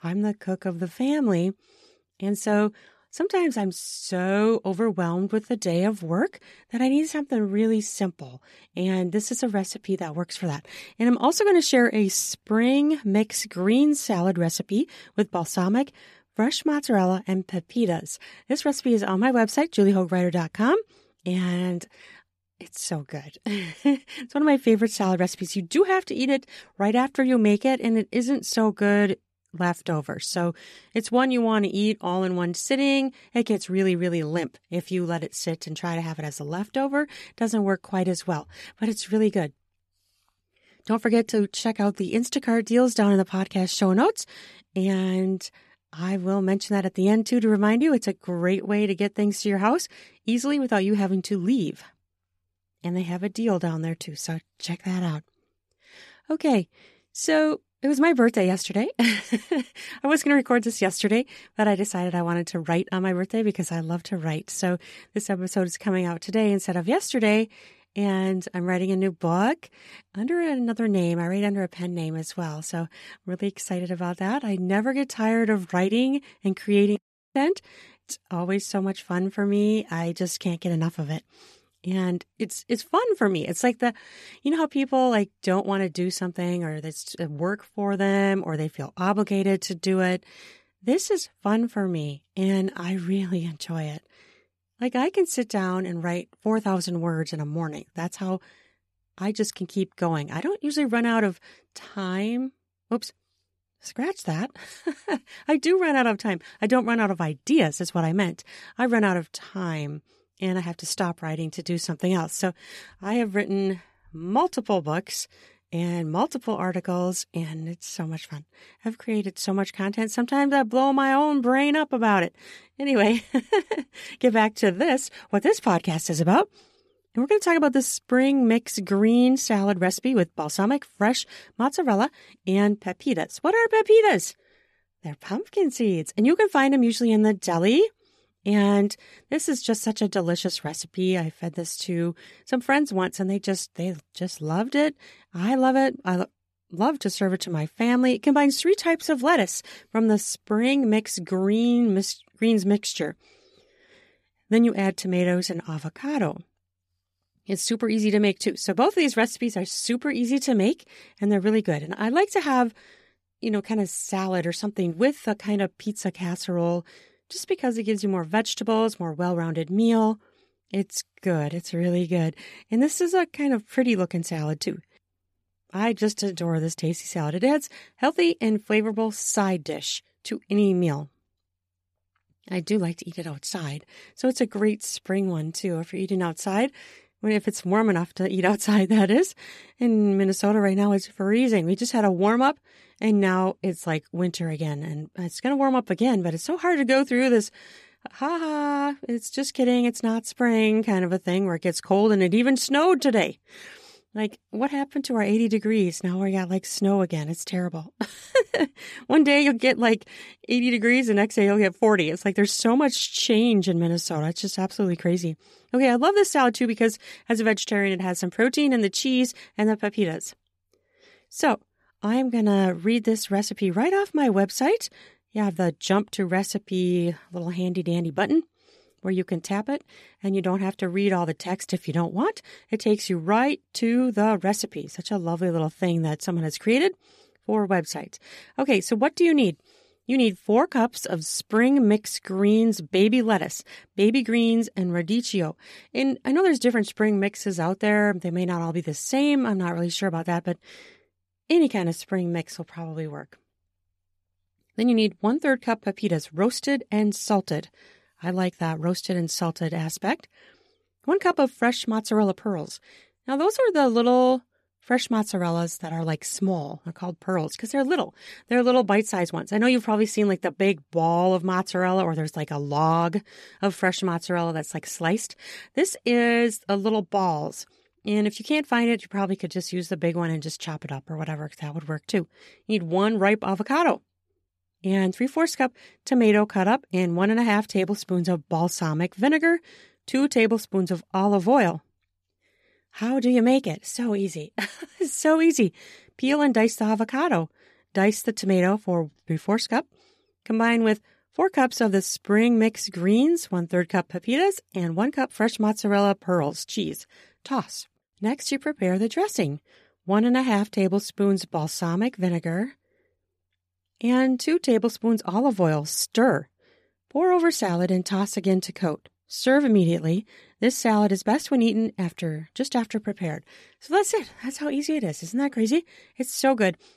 i'm the cook of the family and so Sometimes I'm so overwhelmed with the day of work that I need something really simple. And this is a recipe that works for that. And I'm also going to share a spring mix green salad recipe with balsamic, fresh mozzarella, and pepitas. This recipe is on my website, juliehogwriter.com. And it's so good. it's one of my favorite salad recipes. You do have to eat it right after you make it. And it isn't so good. Leftover. So it's one you want to eat all in one sitting. It gets really, really limp if you let it sit and try to have it as a leftover. Doesn't work quite as well, but it's really good. Don't forget to check out the Instacart deals down in the podcast show notes. And I will mention that at the end too to remind you it's a great way to get things to your house easily without you having to leave. And they have a deal down there too. So check that out. Okay. So it was my birthday yesterday. I was going to record this yesterday, but I decided I wanted to write on my birthday because I love to write. So, this episode is coming out today instead of yesterday. And I'm writing a new book under another name. I write under a pen name as well. So, I'm really excited about that. I never get tired of writing and creating content, it's always so much fun for me. I just can't get enough of it. And it's it's fun for me. It's like the, you know how people like don't want to do something or it's work for them or they feel obligated to do it. This is fun for me, and I really enjoy it. Like I can sit down and write four thousand words in a morning. That's how, I just can keep going. I don't usually run out of time. Oops, scratch that. I do run out of time. I don't run out of ideas. That's what I meant. I run out of time. And I have to stop writing to do something else. So I have written multiple books and multiple articles, and it's so much fun. I've created so much content. Sometimes I blow my own brain up about it. Anyway, get back to this, what this podcast is about. And we're going to talk about the spring mix green salad recipe with balsamic fresh mozzarella and pepitas. What are pepitas? They're pumpkin seeds, and you can find them usually in the deli. And this is just such a delicious recipe. I fed this to some friends once and they just they just loved it. I love it. I lo- love to serve it to my family. It combines three types of lettuce from the spring mix green mis- greens mixture. Then you add tomatoes and avocado. It's super easy to make too. So both of these recipes are super easy to make and they're really good. And I like to have, you know, kind of salad or something with a kind of pizza casserole just because it gives you more vegetables more well-rounded meal it's good it's really good and this is a kind of pretty looking salad too i just adore this tasty salad it adds healthy and flavorful side dish to any meal i do like to eat it outside so it's a great spring one too if you're eating outside I mean, if it's warm enough to eat outside, that is. In Minnesota right now, it's freezing. We just had a warm up and now it's like winter again and it's going to warm up again, but it's so hard to go through this. Ha ah, ha. It's just kidding. It's not spring kind of a thing where it gets cold and it even snowed today. Like, what happened to our 80 degrees? Now we got like snow again. It's terrible. One day you'll get like 80 degrees, the next day you'll get 40. It's like there's so much change in Minnesota. It's just absolutely crazy. Okay, I love this salad too because as a vegetarian, it has some protein and the cheese and the papitas. So I'm gonna read this recipe right off my website. You have the jump to recipe little handy dandy button. Where you can tap it and you don't have to read all the text if you don't want. It takes you right to the recipe. Such a lovely little thing that someone has created for websites. Okay, so what do you need? You need four cups of spring mix greens, baby lettuce, baby greens, and radicchio. And I know there's different spring mixes out there, they may not all be the same. I'm not really sure about that, but any kind of spring mix will probably work. Then you need one third cup of pepitas roasted and salted. I like that roasted and salted aspect. One cup of fresh mozzarella pearls. Now those are the little fresh mozzarella's that are like small. They're called pearls because they're little. They're little bite-sized ones. I know you've probably seen like the big ball of mozzarella or there's like a log of fresh mozzarella that's like sliced. This is a little balls and if you can't find it, you probably could just use the big one and just chop it up or whatever because that would work too. You need one ripe avocado. And three-fourths cup tomato, cut up, and one and a half tablespoons of balsamic vinegar, two tablespoons of olive oil. How do you make it? So easy, so easy. Peel and dice the avocado. Dice the tomato for three-fourths cup. Combine with four cups of the spring mixed greens, one-third cup pepitas, and one cup fresh mozzarella pearls cheese. Toss. Next, you prepare the dressing: one and a half tablespoons balsamic vinegar. And two tablespoons olive oil. Stir. Pour over salad and toss again to coat. Serve immediately. This salad is best when eaten after, just after prepared. So that's it. That's how easy it is. Isn't that crazy? It's so good.